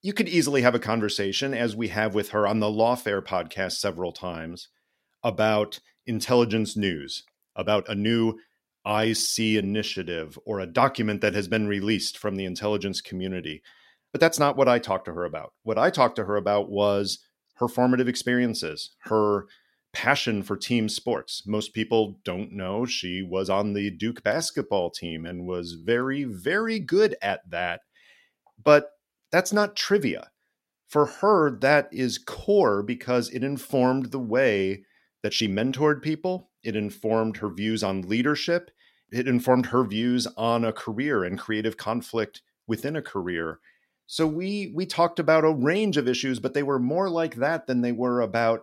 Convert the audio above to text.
you could easily have a conversation, as we have with her on the Lawfare podcast several times, about intelligence news, about a new ic initiative or a document that has been released from the intelligence community but that's not what i talked to her about what i talked to her about was her formative experiences her passion for team sports most people don't know she was on the duke basketball team and was very very good at that but that's not trivia for her that is core because it informed the way that she mentored people it informed her views on leadership It informed her views on a career and creative conflict within a career. So we we talked about a range of issues, but they were more like that than they were about,